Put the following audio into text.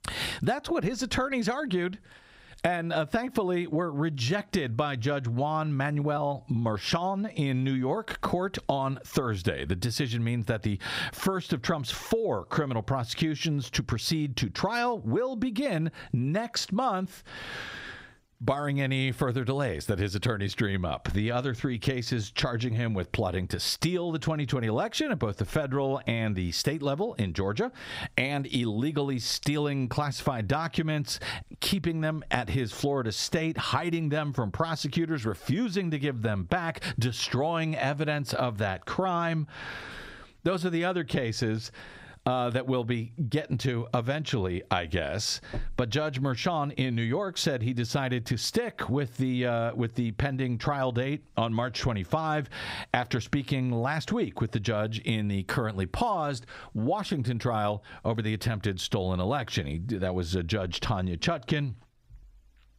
That's what his attorneys argued. And uh, thankfully were rejected by judge Juan Manuel Marchon in New York court on Thursday. The decision means that the first of Trump's four criminal prosecutions to proceed to trial will begin next month barring any further delays that his attorneys dream up. The other three cases charging him with plotting to steal the 2020 election at both the federal and the state level in Georgia and illegally stealing classified documents Keeping them at his Florida state, hiding them from prosecutors, refusing to give them back, destroying evidence of that crime—those are the other cases uh, that we'll be getting to eventually, I guess. But Judge Mershon in New York said he decided to stick with the uh, with the pending trial date on March 25 after speaking last week with the judge in the currently paused. Washington trial over the attempted stolen election. He, that was uh, Judge Tanya Chutkin.